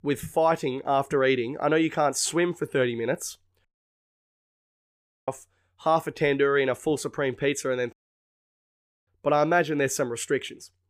with fighting after eating. I know you can't swim for thirty minutes. off half a tandoori and a full supreme pizza and then throwing But I imagine there's some restrictions.